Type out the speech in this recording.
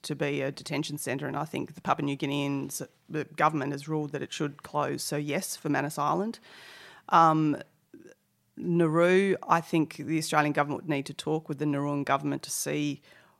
to be a detention centre, and I think the Papua New Guinean government, has ruled that it should close. So yes, for Manus Island, um, Nauru, I think the Australian government would need to talk with the Nauruan government to see